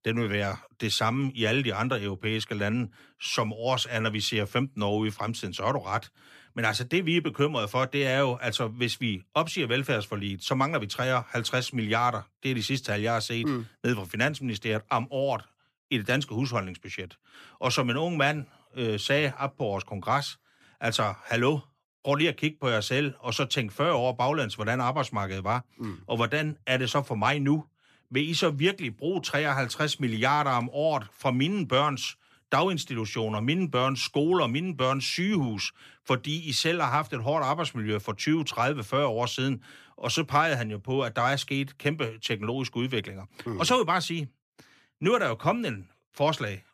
den vil være det samme i alle de andre europæiske lande, som årsagen, når vi ser 15 år i fremtiden, så er du ret. Men altså det, vi er bekymrede for, det er jo, altså, hvis vi opsiger velfærdsforliget, så mangler vi 53 50 milliarder. Det er de sidste tal, jeg har set mm. nede fra Finansministeriet om året i det danske husholdningsbudget. Og som en ung mand øh, sagde op på vores kongres. Altså, hallo, prøv lige at kigge på jer selv, og så tænk 40 år baglands, hvordan arbejdsmarkedet var, mm. og hvordan er det så for mig nu? Vil I så virkelig bruge 53 milliarder om året fra mine børns daginstitutioner, mine børns skoler, mine børns sygehus, fordi I selv har haft et hårdt arbejdsmiljø for 20, 30, 40 år siden, og så pegede han jo på, at der er sket kæmpe teknologiske udviklinger. Mm. Og så vil jeg bare sige, nu er der jo kommet en forslag